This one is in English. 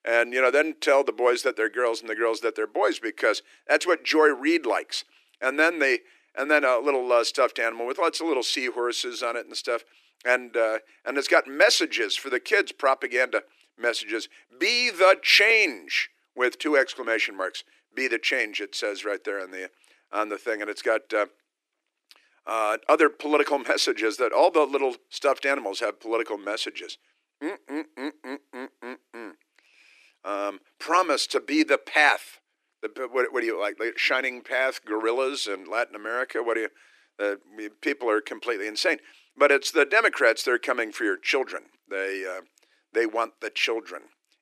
and you know then tell the boys that they're girls and the girls that they're boys because that's what joy reed likes and then they and then a little uh, stuffed animal with lots of little seahorses on it and stuff and uh and it's got messages for the kids propaganda messages be the change with two exclamation marks be the change it says right there on the on the thing and it's got uh uh, other political messages that all the little stuffed animals have political messages. Mm, mm, mm, mm, mm, mm, mm. Um, promise to be the path. The, what, what do you like, like? Shining path gorillas in Latin America. What do you uh, People are completely insane. But it's the Democrats. They're coming for your children. They uh, they want the children.